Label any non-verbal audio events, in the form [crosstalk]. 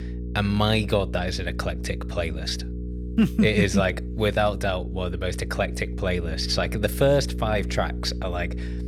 and my god that is an eclectic playlist [laughs] it is like without doubt one of the most eclectic playlists like the first five tracks are like